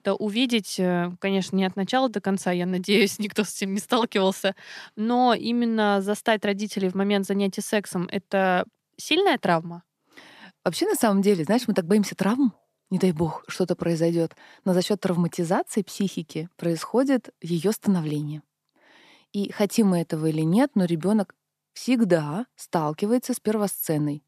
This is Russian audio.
увидеть, конечно, не от начала до конца, я надеюсь, никто с этим не сталкивался, но именно застать родителей в момент занятия сексом — это сильная травма? Вообще, на самом деле, знаешь, мы так боимся травм, не дай бог, что-то произойдет, но за счет травматизации психики происходит ее становление. И хотим мы этого или нет, но ребенок всегда сталкивается с первосценной.